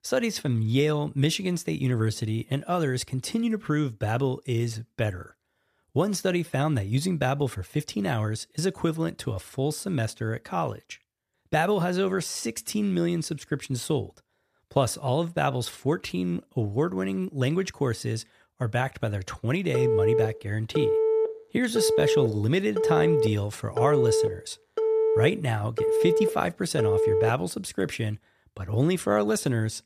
Studies from Yale, Michigan State University, and others continue to prove Babel is better. One study found that using Babel for 15 hours is equivalent to a full semester at college. Babel has over 16 million subscriptions sold. Plus, all of Babel's 14 award-winning language courses are backed by their 20-day money-back guarantee. Here's a special limited-time deal for our listeners. Right now, get 55% off your Babel subscription, but only for our listeners